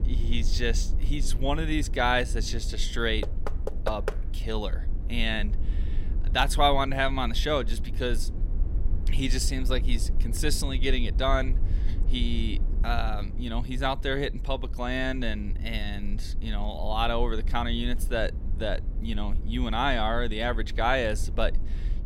just—he's one of these guys that's just a straight-up killer. And that's why I wanted to have him on the show, just because he just seems like he's consistently getting it done. He. Um, you know he's out there hitting public land and and you know a lot of over the counter units that that you know you and I are the average guy is but